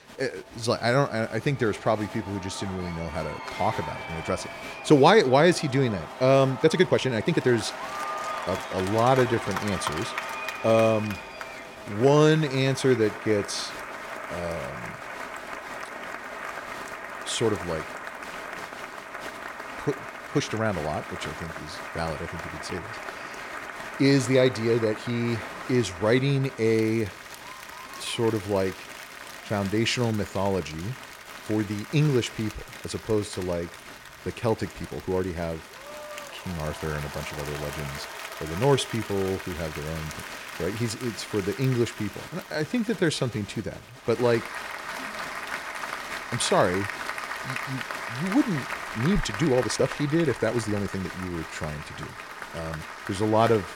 like I don't I think there's probably people who just didn't really know how to talk about it and address it so why why is he doing that? um that's a good question and I think that there's a, a lot of different answers um one answer that gets um, Sort of like pu- pushed around a lot, which I think is valid. I think he did say this, is the idea that he is writing a sort of like foundational mythology for the English people, as opposed to like the Celtic people who already have King Arthur and a bunch of other legends, or the Norse people who have their own thing, right? He's it's for the English people, and I think that there's something to that, but like. I'm sorry. You, you you wouldn't need to do all the stuff he did if that was the only thing that you were trying to do. Um, there's a lot of